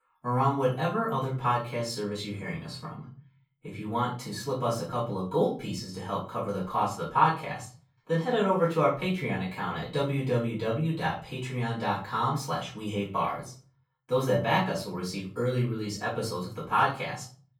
or on whatever other podcast service you're hearing us from. If you want to slip us a couple of gold pieces to help cover the cost of the podcast, then head on over to our Patreon account at www.patreon.com slash wehatebards. Those that back us will receive early release episodes of the podcast,